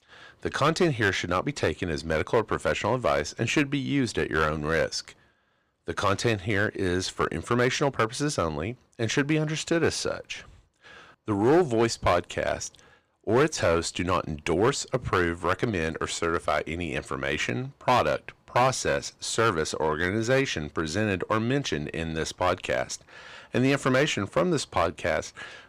The content here should not be taken as medical or professional advice and should be used at your own risk. The content here is for informational purposes only and should be understood as such. The Rural Voice podcast or its hosts do not endorse, approve, recommend, or certify any information, product, process, service, or organization presented or mentioned in this podcast, and the information from this podcast